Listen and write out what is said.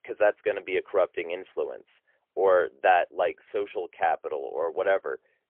cuz that's going to be a corrupting influence or that like social capital or whatever